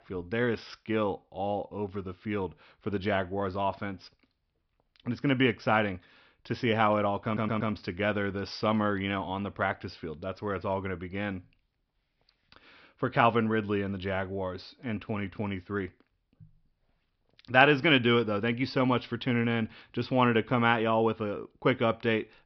There is skill all over the field for the Jaguars offense. And it's going to be exciting to see how it all comes together this summer, you know, on the practice field. That's where it's all going to begin for Calvin Ridley and the Jaguars in 2023. That is going to do it, though. Thank you so much for tuning in. Just wanted to come at y'all with a quick update.